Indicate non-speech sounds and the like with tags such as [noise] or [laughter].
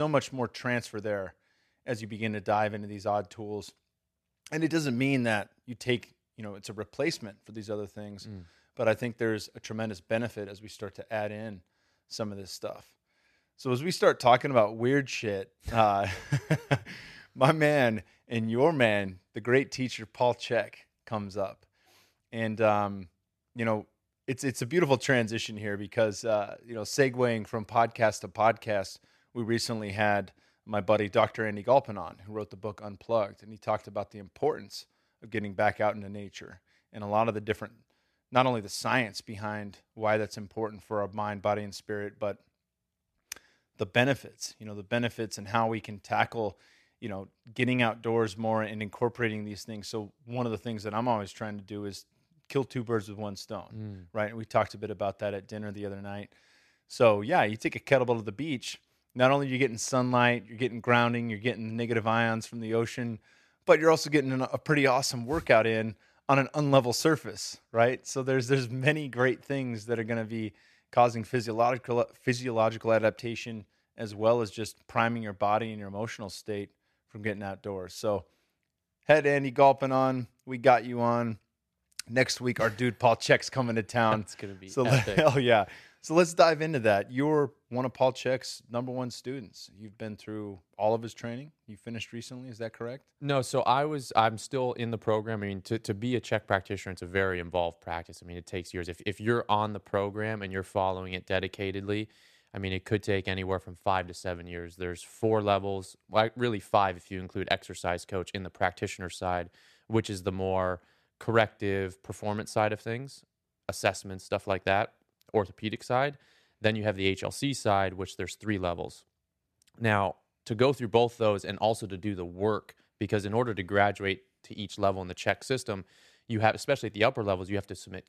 much more transfer there as you begin to dive into these odd tools. And it doesn't mean that you take, you know, it's a replacement for these other things. Mm. But I think there's a tremendous benefit as we start to add in some of this stuff. So as we start talking about weird shit, uh, [laughs] my man and your man, the great teacher Paul Check comes up, and um, you know it's, it's a beautiful transition here because uh, you know segueing from podcast to podcast, we recently had my buddy Dr. Andy Galpin on, who wrote the book Unplugged, and he talked about the importance of getting back out into nature and a lot of the different. Not only the science behind why that's important for our mind, body, and spirit, but the benefits, you know, the benefits and how we can tackle, you know, getting outdoors more and incorporating these things. So, one of the things that I'm always trying to do is kill two birds with one stone, mm. right? And we talked a bit about that at dinner the other night. So, yeah, you take a kettlebell to the beach, not only are you getting sunlight, you're getting grounding, you're getting negative ions from the ocean, but you're also getting a pretty awesome workout in on an unlevel surface right so there's there's many great things that are going to be causing physiological physiological adaptation as well as just priming your body and your emotional state from getting outdoors so head andy gulping on we got you on next week our dude paul check's coming to town it's going to be so epic. hell yeah so let's dive into that you're one of paul check's number one students you've been through all of his training you finished recently is that correct no so i was i'm still in the program i mean to, to be a check practitioner it's a very involved practice i mean it takes years if, if you're on the program and you're following it dedicatedly i mean it could take anywhere from five to seven years there's four levels really five if you include exercise coach in the practitioner side which is the more corrective performance side of things assessment stuff like that orthopedic side then you have the hlc side which there's three levels now to go through both those and also to do the work because in order to graduate to each level in the check system you have especially at the upper levels you have to submit